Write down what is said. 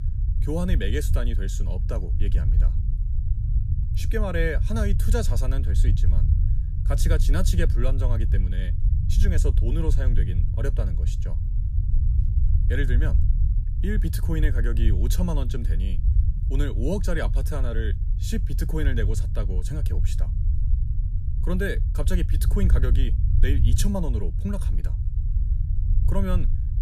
교환의 매개수단이 될 수는 없다고 얘기합니다. 쉽게 말해 하나의 투자 자산은 될수 있지만 가치가 지나치게 불안정하기 때문에 시중에서 돈으로 사용되긴 어렵다는 것이죠. 예를 들면 1비트코인의 가격이 5천만원쯤 되니 오늘 5억짜리 아파트 하나를 10 비트코인을 내고 샀다고 생각해 봅시다. 그런데 갑자기 비트코인 가격이 내일 2천만원으로 폭락합니다. 그러면